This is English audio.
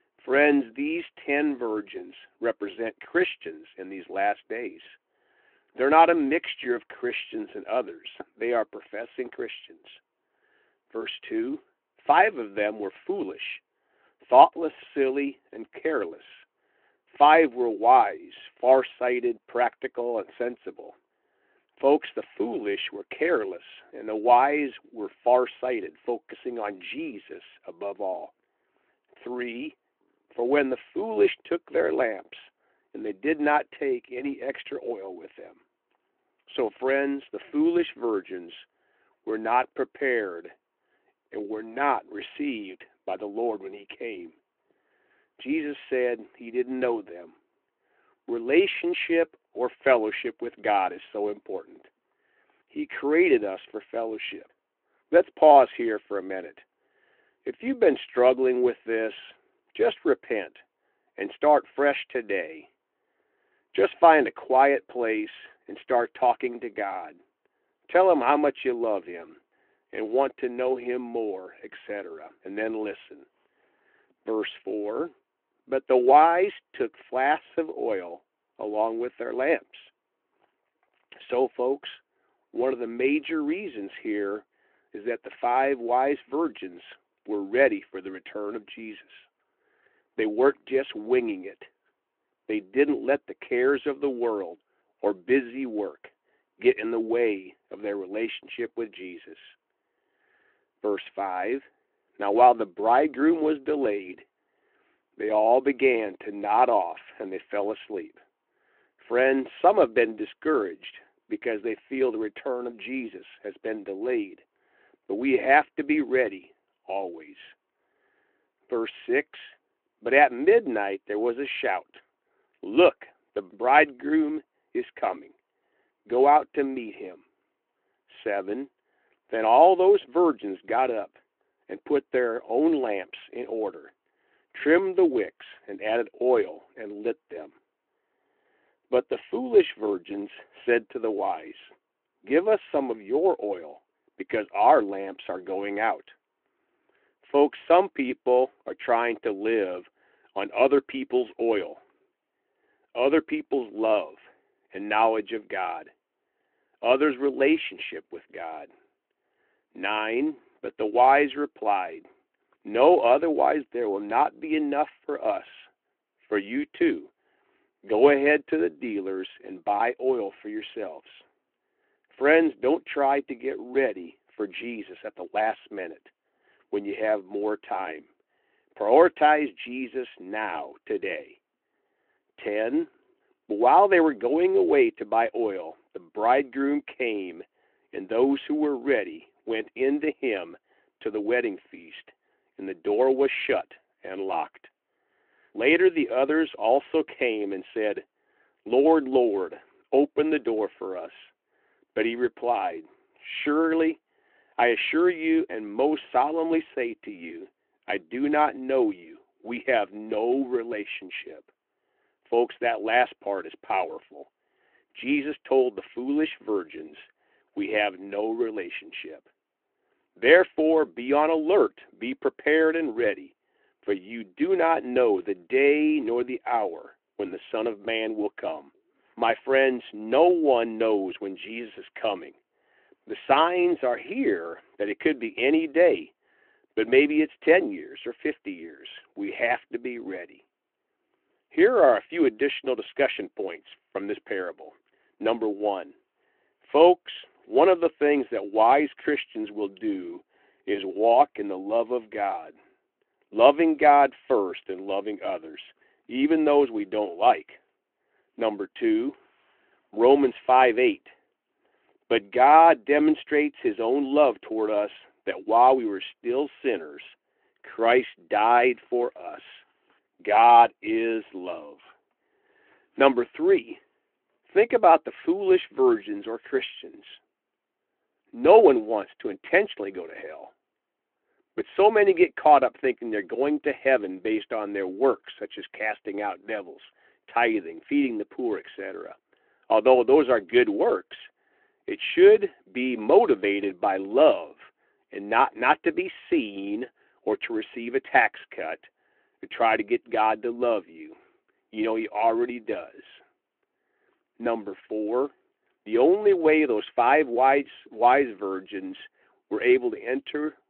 friends these ten virgins represent christians in these last days they are not a mixture of christians and others they are professing christians verse two five of them were foolish thoughtless silly and careless five were wise far sighted practical and sensible folks the foolish were careless and the wise were far sighted focusing on jesus above all 3 for when the foolish took their lamps and they did not take any extra oil with them so friends the foolish virgins were not prepared and were not received by the lord when he came jesus said he didn't know them Relationship or fellowship with God is so important. He created us for fellowship. Let's pause here for a minute. If you've been struggling with this, just repent and start fresh today. Just find a quiet place and start talking to God. Tell Him how much you love Him and want to know Him more, etc. And then listen. Verse 4. But the wise took flasks of oil along with their lamps. So, folks, one of the major reasons here is that the five wise virgins were ready for the return of Jesus. They weren't just winging it. They didn't let the cares of the world or busy work get in the way of their relationship with Jesus. Verse five, Now while the bridegroom was delayed, they all began to nod off, and they fell asleep. Friends, some have been discouraged because they feel the return of Jesus has been delayed, but we have to be ready always. Verse six: But at midnight there was a shout. Look, the bridegroom is coming. Go out to meet him. Seven: Then all those virgins got up and put their own lamps in order trimmed the wicks and added oil and lit them. But the foolish virgins said to the wise, Give us some of your oil because our lamps are going out. Folks, some people are trying to live on other people's oil, other people's love and knowledge of God, others' relationship with God. Nine but the wise replied, no, otherwise there will not be enough for us. For you, too, go ahead to the dealers and buy oil for yourselves. Friends, don't try to get ready for Jesus at the last minute when you have more time. Prioritize Jesus now, today. 10. But while they were going away to buy oil, the bridegroom came, and those who were ready went in to him to the wedding feast and the door was shut and locked later the others also came and said lord lord open the door for us but he replied surely i assure you and most solemnly say to you i do not know you we have no relationship folks that last part is powerful jesus told the foolish virgins we have no relationship. Therefore, be on alert, be prepared and ready, for you do not know the day nor the hour when the Son of Man will come. My friends, no one knows when Jesus is coming. The signs are here that it could be any day, but maybe it's 10 years or 50 years. We have to be ready. Here are a few additional discussion points from this parable. Number one. Folks, one of the things that wise Christians will do is walk in the love of God, loving God first and loving others, even those we don't like. Number 2, Romans 5:8. But God demonstrates his own love toward us that while we were still sinners, Christ died for us. God is love. Number 3, Think about the foolish virgins or Christians. No one wants to intentionally go to hell. But so many get caught up thinking they're going to heaven based on their works such as casting out devils, tithing, feeding the poor, etc. Although those are good works, it should be motivated by love and not not to be seen or to receive a tax cut, to try to get God to love you. You know he already does. Number four, the only way those five wise, wise virgins were able to enter